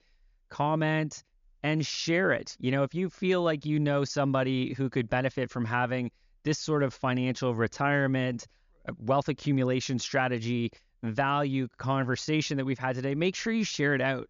comment, and share it. You know, if you feel like you know somebody who could benefit from having this sort of financial retirement wealth accumulation strategy value conversation that we've had today make sure you share it out